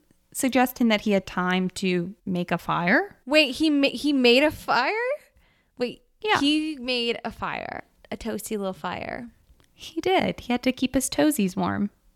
Suggesting that he had time to make a fire. Wait, he made he made a fire. Wait, yeah, he made a fire, a toasty little fire. He did. He had to keep his toesies warm.